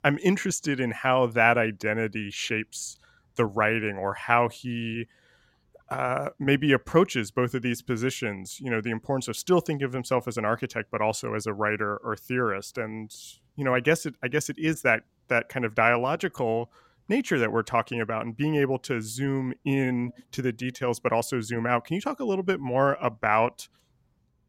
i'm interested in how that identity shapes the writing or how he uh, maybe approaches both of these positions you know the importance of still thinking of himself as an architect but also as a writer or theorist and you know i guess it i guess it is that that kind of dialogical nature that we're talking about and being able to zoom in to the details but also zoom out can you talk a little bit more about